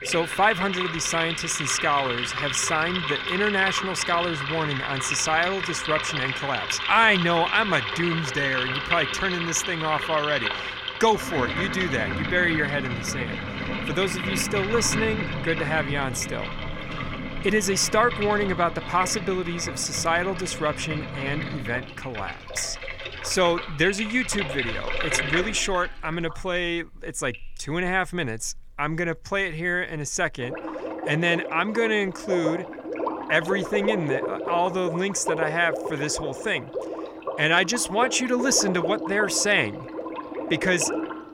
So, 500 of these scientists and scholars have signed the International Scholars' Warning on Societal Disruption and Collapse. I know I'm a doomsdayer, and you're probably turning this thing off already. Go for it. You do that. You bury your head in the sand for those of you still listening good to have you on still it is a stark warning about the possibilities of societal disruption and event collapse so there's a youtube video it's really short i'm gonna play it's like two and a half minutes i'm gonna play it here in a second and then i'm gonna include everything in the, all the links that i have for this whole thing and i just want you to listen to what they're saying because